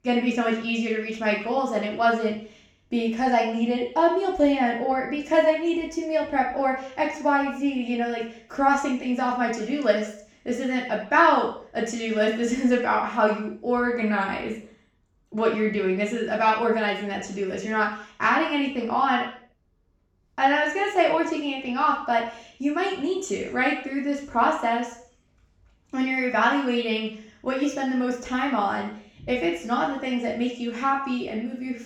going to be so much easier to reach my goals. And it wasn't. Because I needed a meal plan, or because I needed to meal prep, or XYZ, you know, like crossing things off my to do list. This isn't about a to do list. This is about how you organize what you're doing. This is about organizing that to do list. You're not adding anything on. And I was gonna say, or taking anything off, but you might need to, right? Through this process, when you're evaluating what you spend the most time on, if it's not the things that make you happy and move you